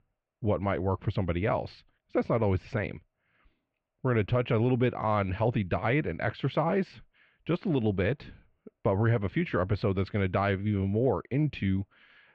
what might work for somebody else. So, that's not always the same. We're going to touch a little bit on healthy diet and exercise, just a little bit, but we have a future episode that's going to dive even more into